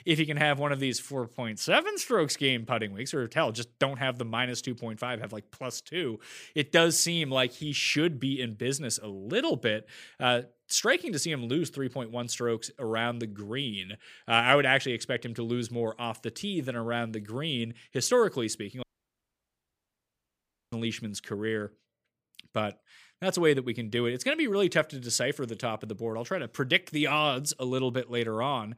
if he can have one of these four point seven strokes game putting weeks or tell just don't have the minus 2.5 have like plus two it does seem like he should be in business a little bit uh, striking to see him lose 3.1 strokes around the green. Uh, I would actually expect him to lose more off the tee than around the green historically speaking like in Leishman's career. But that's a way that we can do it. It's going to be really tough to decipher the top of the board. I'll try to predict the odds a little bit later on